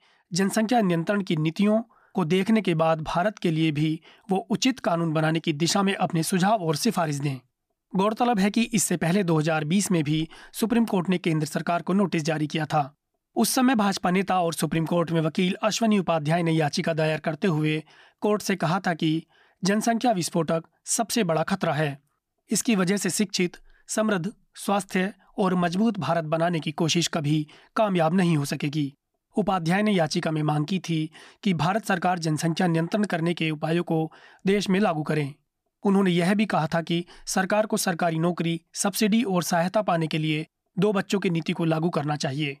जनसंख्या नियंत्रण की नीतियों को देखने के बाद भारत के लिए भी वो उचित कानून बनाने की दिशा में अपने सुझाव और सिफारिश दें गौरतलब है कि इससे पहले 2020 में भी सुप्रीम कोर्ट ने केंद्र सरकार को नोटिस जारी किया था उस समय भाजपा नेता और सुप्रीम कोर्ट में वकील अश्वनी उपाध्याय ने याचिका दायर करते हुए कोर्ट से कहा था कि जनसंख्या विस्फोटक सबसे बड़ा खतरा है इसकी वजह से शिक्षित समृद्ध स्वास्थ्य और मजबूत भारत बनाने की कोशिश कभी का कामयाब नहीं हो सकेगी उपाध्याय ने याचिका में मांग की थी कि भारत सरकार जनसंख्या नियंत्रण करने के उपायों को देश में लागू करें उन्होंने यह भी कहा था कि सरकार को सरकारी नौकरी सब्सिडी और सहायता पाने के लिए दो बच्चों की नीति को लागू करना चाहिए